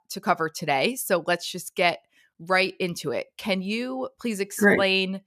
to cover today so let's just get right into it can you please explain Great.